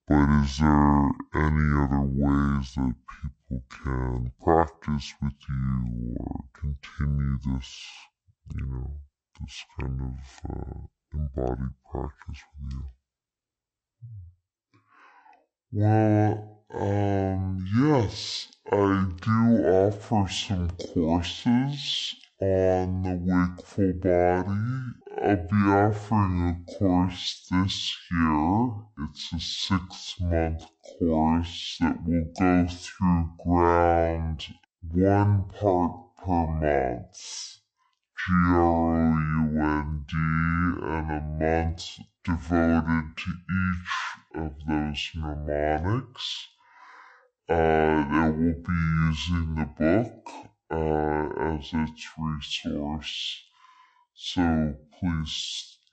but is there any other ways that people can practice with you or continue this you know this kind of uh, embodied practice with you well um, yes i do offer some courses on the wakeful body i'll be offering a course this year it's a six month course that will go through ground one part per month g r o u n d and a month devoted to each of those mnemonics uh, that will be using the book uh, as its resource. So please